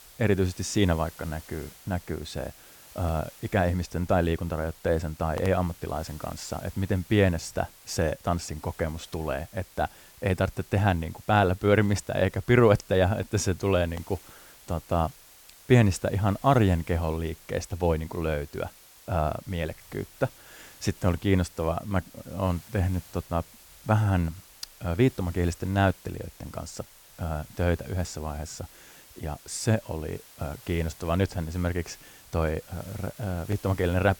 erityisesti siinä vaikka näkyy, näkyy se ikäihmisten tai liikuntarajoitteisen tai ei-ammattilaisen kanssa, että miten pienestä se tanssin kokemus tulee, että ei tarvitse tehdä niin kuin päällä pyörimistä eikä piruetteja, että se tulee niin kuin, tota, pienistä ihan arjen kehon liikkeistä voi niin kuin löytyä ää, mielekkyyttä. Sitten oli kiinnostavaa, mä oon tehnyt tota vähän viittomakielisten näyttelijöiden kanssa ää, töitä yhdessä vaiheessa, ja se oli kiinnostavaa. Nythän esimerkiksi tuo viittomakielinen